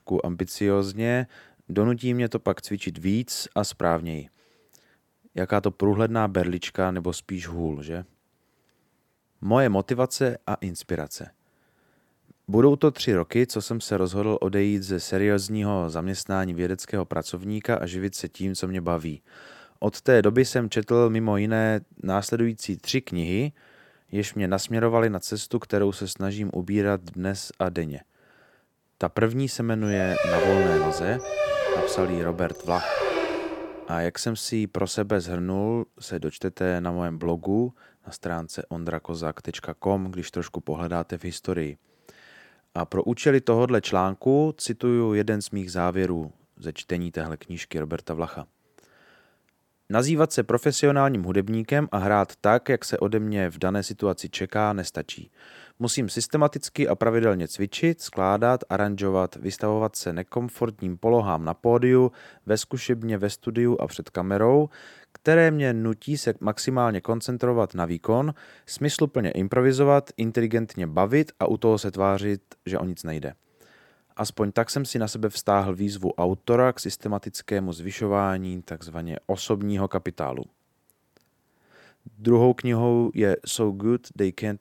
ambiciozně, donutí mě to pak cvičit víc a správněji. Jaká to průhledná berlička nebo spíš hůl, že? Moje motivace a inspirace. Budou to tři roky, co jsem se rozhodl odejít ze seriózního zaměstnání vědeckého pracovníka a živit se tím, co mě baví. Od té doby jsem četl mimo jiné následující tři knihy, jež mě nasměrovaly na cestu, kterou se snažím ubírat dnes a denně. Ta první se jmenuje Na volné noze, napsal ji Robert Vlach, a jak jsem si ji pro sebe zhrnul, se dočtete na mém blogu na stránce ondrakozak.com, když trošku pohledáte v historii. A pro účely tohohle článku cituju jeden z mých závěrů ze čtení téhle knížky Roberta Vlacha. Nazývat se profesionálním hudebníkem a hrát tak, jak se ode mě v dané situaci čeká, nestačí. Musím systematicky a pravidelně cvičit, skládat, aranžovat, vystavovat se nekomfortním polohám na pódiu, ve zkušebně, ve studiu a před kamerou, které mě nutí se maximálně koncentrovat na výkon, smysluplně improvizovat, inteligentně bavit a u toho se tvářit, že o nic nejde. Aspoň tak jsem si na sebe vztáhl výzvu autora k systematickému zvyšování takzvaně osobního kapitálu. Druhou knihou je So good they can't